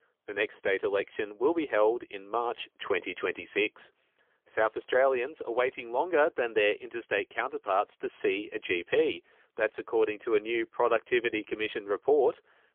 the next state election will be held in march 2026 south australians are waiting longer than their interstate counterparts to see a gp that's according to a new productivity commission report